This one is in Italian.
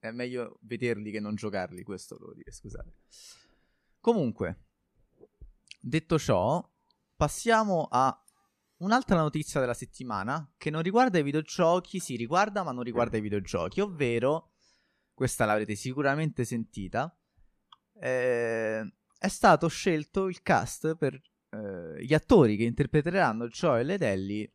è meglio vederli che non giocarli. Questo lo dire, scusate. Comunque, detto ciò, passiamo a un'altra notizia della settimana. Che non riguarda i videogiochi. Si riguarda, ma non riguarda eh. i videogiochi. Ovvero, questa l'avrete sicuramente sentita: eh, è stato scelto il cast per eh, gli attori che interpreteranno Joel Edelli